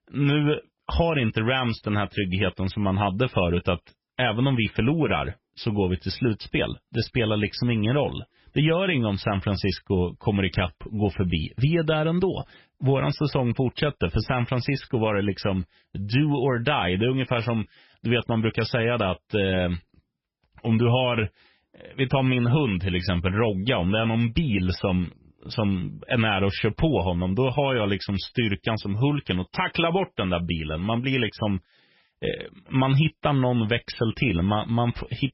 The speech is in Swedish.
nu har inte Rams den här tryggheten som man hade förut. Att även om vi förlorar, så går vi till slutspel. Det spelar liksom ingen roll. Det gör inget om San Francisco kommer i kapp, går förbi. Vi är där ändå. Våran säsong fortsätter. För San Francisco var det liksom do or die. Det är ungefär som, du vet, man brukar säga det att eh, om du har, vi tar min hund till exempel, Rogga, om det är någon bil som, som är nära och kör på honom, då har jag liksom styrkan som Hulken att tackla bort den där bilen. Man blir liksom man hittar någon växel till. Man, man